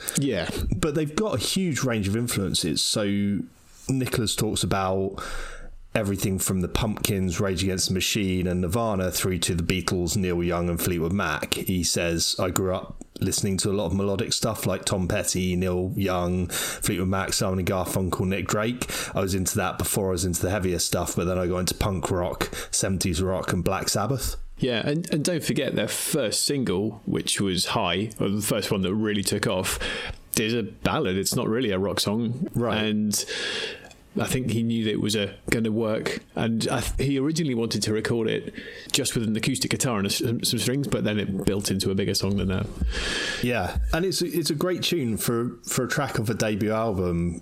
yeah. But they've got a huge range of influences. So, Nicholas talks about everything from The Pumpkins, Rage Against the Machine, and Nirvana through to The Beatles, Neil Young, and Fleetwood Mac. He says, I grew up listening to a lot of melodic stuff like tom petty neil young fleetwood mac simon and garfunkel nick drake i was into that before i was into the heavier stuff but then i got into punk rock 70s rock and black sabbath yeah and, and don't forget their first single which was high or the first one that really took off there's a ballad it's not really a rock song right and i think he knew that it was uh, going to work and I th- he originally wanted to record it just with an acoustic guitar and some strings, but then it built into a bigger song than that. Yeah, and it's a, it's a great tune for for a track of a debut album.